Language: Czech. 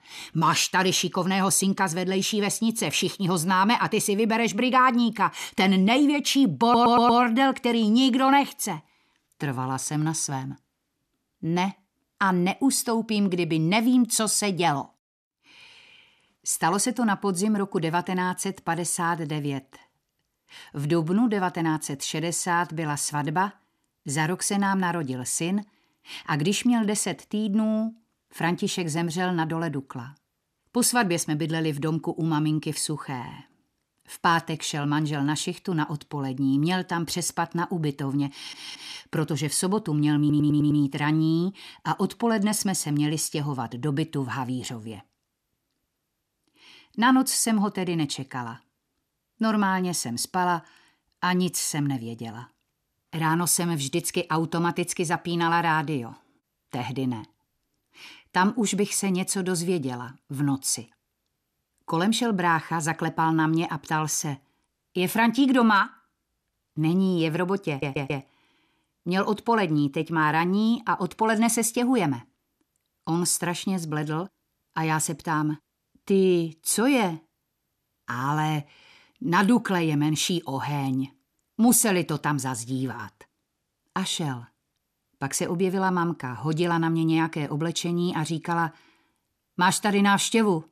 Máš tady šikovného synka z vedlejší vesnice, všichni ho známe a ty si vybereš brigádníka. Ten největší bordel, který nikdo nechce. Trvala jsem na svém. Ne a neustoupím, kdyby nevím, co se dělo. Stalo se to na podzim roku 1959. V dubnu 1960 byla svatba, za rok se nám narodil syn a když měl deset týdnů, František zemřel na dole Dukla. Po svatbě jsme bydleli v domku u maminky v Suché. V pátek šel manžel na šichtu na odpolední, měl tam přespat na ubytovně, protože v sobotu měl mít raní a odpoledne jsme se měli stěhovat do bytu v Havířově. Na noc jsem ho tedy nečekala. Normálně jsem spala a nic jsem nevěděla. Ráno jsem vždycky automaticky zapínala rádio. Tehdy ne. Tam už bych se něco dozvěděla v noci. Kolem šel brácha, zaklepal na mě a ptal se. Je Frantík doma? Není, je v robotě. Měl odpolední, teď má ranní a odpoledne se stěhujeme. On strašně zbledl a já se ptám. Ty, co je? Ale na dukle je menší oheň. Museli to tam zazdívat. A šel. Pak se objevila mamka, hodila na mě nějaké oblečení a říkala, máš tady návštěvu?